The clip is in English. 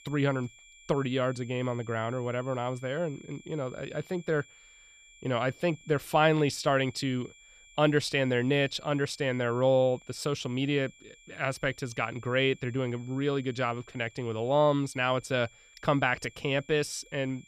yards a game on the ground or whatever, when I was there and, and you know I, I think they're you know, I think they're finally starting to, understand their niche understand their role the social media aspect has gotten great they're doing a really good job of connecting with alums now it's a come back to campus and